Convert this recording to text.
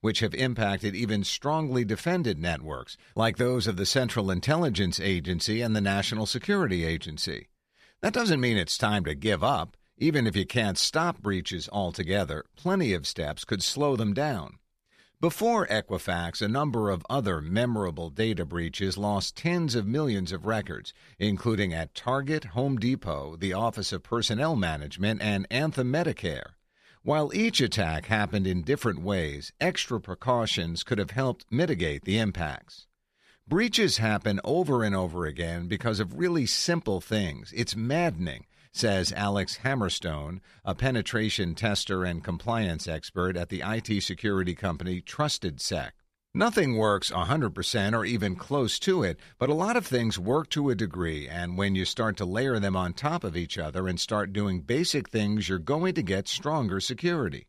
which have impacted even strongly defended networks, like those of the Central Intelligence Agency and the National Security Agency. That doesn't mean it's time to give up. Even if you can't stop breaches altogether, plenty of steps could slow them down. Before Equifax, a number of other memorable data breaches lost tens of millions of records, including at Target, Home Depot, the Office of Personnel Management, and Anthem Medicare. While each attack happened in different ways, extra precautions could have helped mitigate the impacts. Breaches happen over and over again because of really simple things. It's maddening, says Alex Hammerstone, a penetration tester and compliance expert at the IT security company TrustedSec. Nothing works 100% or even close to it, but a lot of things work to a degree, and when you start to layer them on top of each other and start doing basic things, you're going to get stronger security.